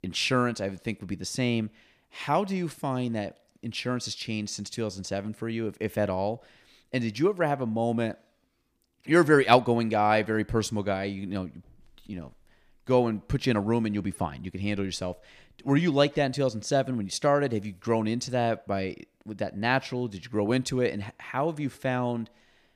insurance i would think would be the same how do you find that insurance has changed since 2007 for you if, if at all and did you ever have a moment you're a very outgoing guy, very personal guy. you know you, you know go and put you in a room and you'll be fine. You can handle yourself. Were you like that in 2007 when you started? Have you grown into that by with that natural? Did you grow into it? and how have you found